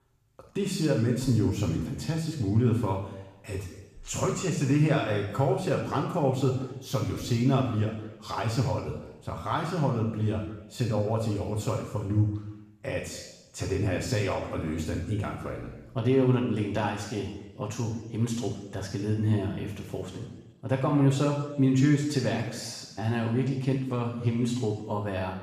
Og det ser Mensen jo som en fantastisk mulighed for, at trygteste det her af korpset og brandkorpset, som jo senere bliver rejseholdet. Så rejseholdet bliver sendt over til Hjortøj for nu at tage den her sag op og løse den en gang for alle. Og det er jo under den legendariske Otto Himmelstrup, der skal lede den her efterforskning. Og der går man jo så minutiøst til værks. Han er jo virkelig kendt for Himmelstrup at være